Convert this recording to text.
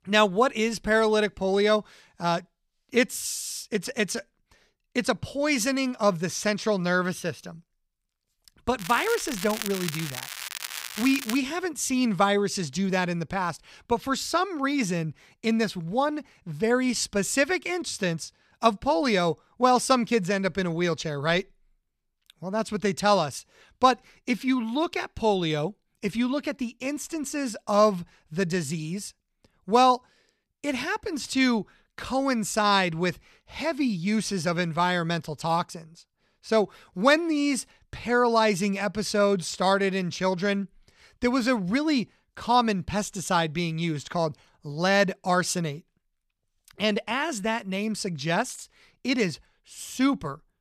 now what is paralytic polio uh, it's it's it's a, it's a poisoning of the central nervous system but viruses don't really do that we, we haven't seen viruses do that in the past, but for some reason, in this one very specific instance of polio, well, some kids end up in a wheelchair, right? Well, that's what they tell us. But if you look at polio, if you look at the instances of the disease, well, it happens to coincide with heavy uses of environmental toxins. So when these paralyzing episodes started in children, there was a really common pesticide being used called lead arsenate. And as that name suggests, it is super